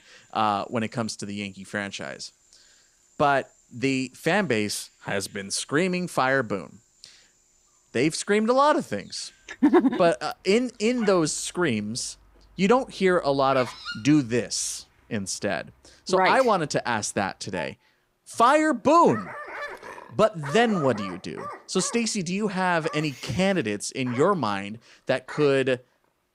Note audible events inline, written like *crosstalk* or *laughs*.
uh, when it comes to the Yankee franchise. But the fan base has been screaming, "Fire Boom. They've screamed a lot of things. *laughs* but uh, in, in those screams, you don't hear a lot of "Do this" instead. So right. I wanted to ask that today: Fire Boon!" but then what do you do so stacy do you have any candidates in your mind that could